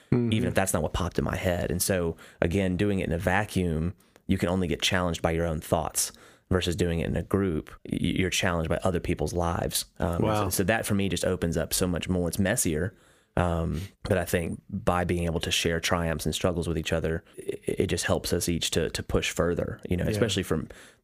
Even if that's not what popped in my head, and so again, doing it in a vacuum, you can only get challenged by your own thoughts. Versus doing it in a group, you're challenged by other people's lives. Um, wow. So that for me just opens up so much more. It's messier, um, but I think by being able to share triumphs and struggles with each other, it just helps us each to, to push further. You know, yeah. especially from